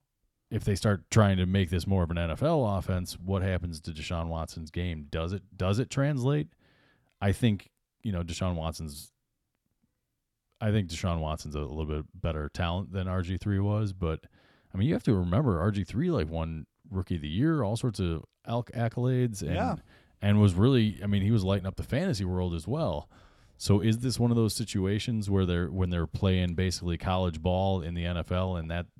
if they start trying to make this more of an nfl offense what happens to deshaun watson's game does it does it translate i think you know deshaun watson's I think Deshaun Watson's a little bit better talent than RG three was, but I mean you have to remember RG three like won rookie of the year, all sorts of elk accolades and yeah. and was really I mean, he was lighting up the fantasy world as well. So is this one of those situations where they're when they're playing basically college ball in the NFL and that